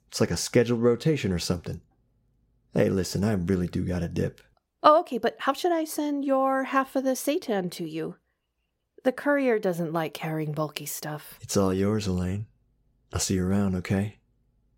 like a scheduled rotation or something hey listen i really do got a dip. oh okay but how should i send your half of the satan to you the courier doesn't like carrying bulky stuff. it's all yours elaine i'll see you around okay